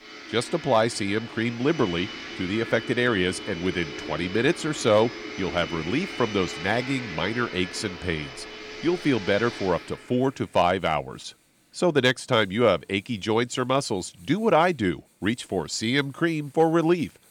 just apply cm cream liberally to the affected areas, and within 20 minutes or so, you'll have relief from those nagging, minor aches and pains. You'll feel better for up to four to five hours. So, the next time you have achy joints or muscles, do what I do reach for CM cream for relief.